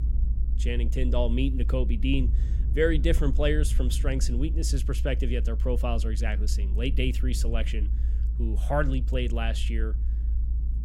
Channing Tyndall meet, N'Kobe Dean. very different players from strengths and weaknesses perspective yet their profiles are exactly the same. Late day three selection who hardly played last year